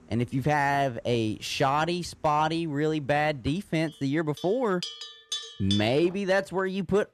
And if you've a shoddy, spotty, really bad defense the year before, maybe that's where you put